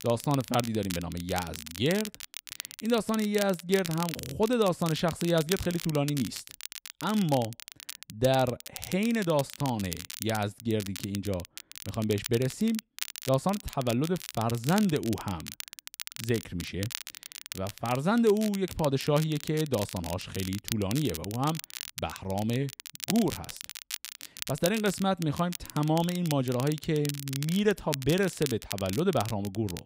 داستان فردی داریم به نام یزدگرد این داستان یزدگرد هم خود داستان شخص یزدگرد خیلی طولانی نیست اما در حین داستان یزدگردی که اینجا میخوام بهش برسیم داستان تولد فرزند او هم ذکر میشه و فرزند او یک پادشاهیه که داستانهاش خیلی طولانیه و او هم بهرام گور هست پس در این قسمت میخوایم تمام این ماجراهایی که میره تا برسه به تولد بهرام گور رو